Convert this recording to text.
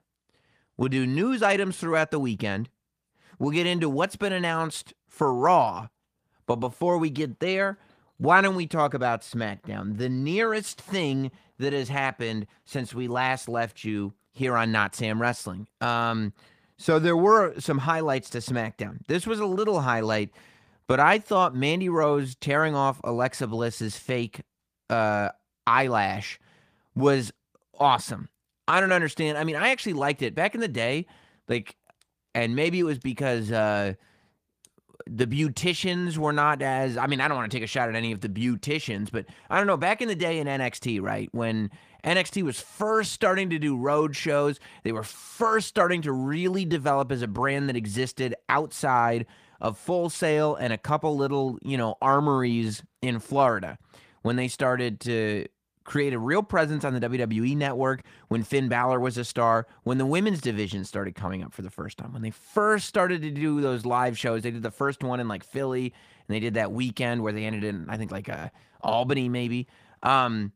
we'll do news items throughout the weekend. We'll get into what's been announced for RAW, but before we get there, why don't we talk about SmackDown? The nearest thing that has happened since we last left you here on Not Sam Wrestling. Um, so there were some highlights to SmackDown. This was a little highlight, but I thought Mandy Rose tearing off Alexa Bliss's fake uh eyelash was awesome. I don't understand. I mean, I actually liked it back in the day like and maybe it was because uh, the beauticians were not as I mean, I don't want to take a shot at any of the beauticians, but I don't know back in the day in NXT, right when NXT was first starting to do road shows, they were first starting to really develop as a brand that existed outside of full sale and a couple little you know armories in Florida. When they started to create a real presence on the WWE network, when Finn Balor was a star, when the women's division started coming up for the first time, when they first started to do those live shows, they did the first one in like Philly, and they did that weekend where they ended in, I think, like Albany maybe. Um,